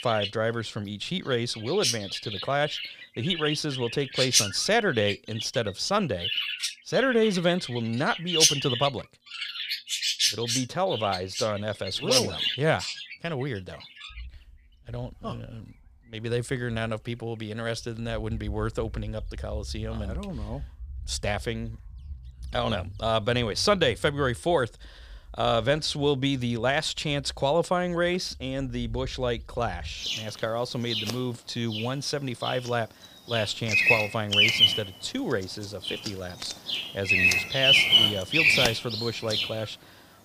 five drivers from each heat race will advance to the clash. The heat races will take place on Saturday instead of Sunday. Saturday's events will not be open to the public. It'll be televised on FS One, really? though. Yeah. Kind of weird, though. I don't. Huh. I don't Maybe they figure not enough people will be interested, in that wouldn't be worth opening up the Coliseum. Uh, and I don't know staffing. I don't know. Uh, but anyway, Sunday, February fourth, uh, events will be the Last Chance Qualifying Race and the Bushlight Clash. NASCAR also made the move to one seventy-five lap Last Chance Qualifying Race instead of two races of fifty laps, as in years past. The uh, field size for the Bushlight Clash